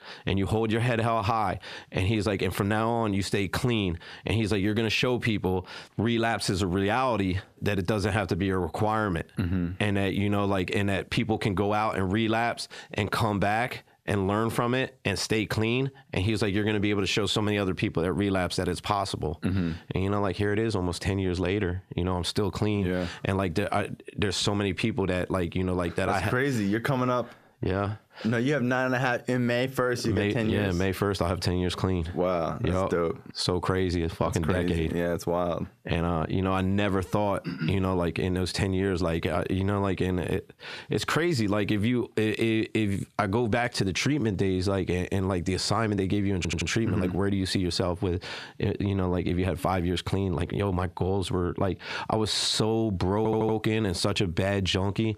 and you hold your head hell high and he's like and from now on you stay clean and he's like you're gonna show people relapse is a reality that it doesn't have to be a requirement mm-hmm. and that you know like and that people can go out and relapse and come back and learn from it and stay clean. And he's like, You're gonna be able to show so many other people that relapse that it's possible. Mm-hmm. And you know, like, here it is almost 10 years later. You know, I'm still clean. Yeah. And like, the, I, there's so many people that, like, you know, like that that's I That's crazy. You're coming up. Yeah. No, you have nine and a half in May 1st. You got 10 years? Yeah, May 1st. I'll have 10 years clean. Wow. That's yep. dope. So crazy, a fucking crazy. decade. Yeah, it's wild. And uh, you know, I never thought, you know, like in those ten years, like, uh, you know, like in it, it's crazy. Like, if you, if, if I go back to the treatment days, like, and, and like the assignment they gave you in treatment, mm-hmm. like, where do you see yourself with? You know, like, if you had five years clean, like, yo, my goals were like, I was so broken and such a bad junkie